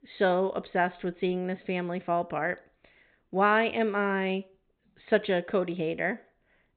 so obsessed with seeing this family fall apart? Why am I such a Cody hater?